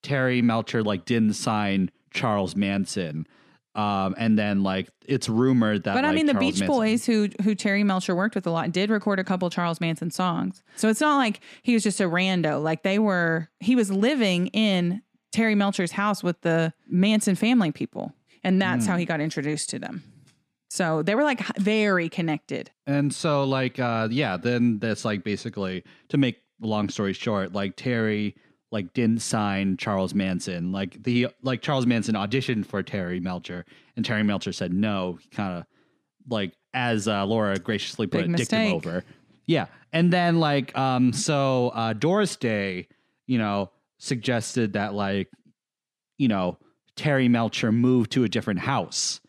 Terry Melcher like didn't sign Charles Manson. Um and then like it's rumored that But like, I mean Charles the Beach Manson Boys who who Terry Melcher worked with a lot did record a couple of Charles Manson songs. So it's not like he was just a rando. Like they were he was living in Terry Melcher's house with the Manson family people. And that's mm. how he got introduced to them. So they were like very connected. And so like uh yeah, then that's like basically to make the long story short, like Terry like didn't sign Charles Manson. Like the like Charles Manson auditioned for Terry Melcher, and Terry Melcher said no. He kind of like as uh Laura graciously put it, him over. Yeah. And then like um, so uh Doris Day, you know. Suggested that, like, you know, Terry Melcher moved to a different house,